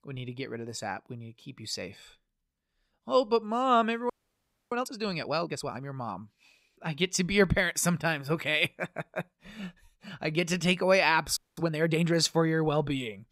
We need to get rid of this app. We need to keep you safe. Oh, but mom, everyone else is doing it. Well, guess what? I'm your mom. I get to be your parent sometimes, okay? I get to take away apps when they are dangerous for your well-being.